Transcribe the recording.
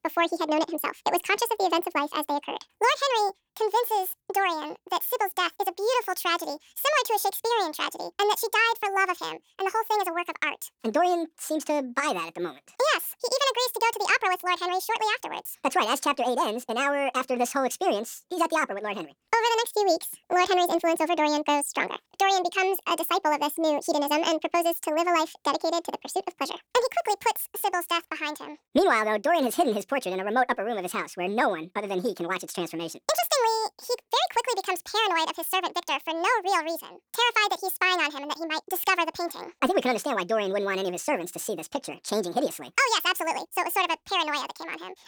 before he had known it himself. It was conscious of the events of life as they occurred. Lord Henry convinces Dorian that Sybil's death is a beautiful tragedy, similar to a Shakespearean tragedy, and that she died for love of him, and the whole thing is a work of art. And Dorian seems to buy that at the moment. Yes, he even agrees to go to the opera with Lord Henry shortly afterwards. That's right, as chapter 8 ends, an hour after this whole experience, he's at the opera with Lord Henry. Over the next few weeks, Lord Henry's influence over Dorian grows stronger. Dorian becomes a disciple of this new hedonism and proposes to live a life dedicated to the pursuit of pleasure and he quickly puts Sibyl's death behind him. Meanwhile, though, Dorian has hidden his portrait in a remote upper room of his house where no one other than he can watch its transformation. Interestingly, he very quickly becomes paranoid of his servant Victor for no real reason. Terrified that he's spying on him and that he might discover the painting. I think we can understand why Dorian wouldn't want any of his servants to see this picture changing hideously. Oh, yes, absolutely. So it was sort of a paranoia that came on him.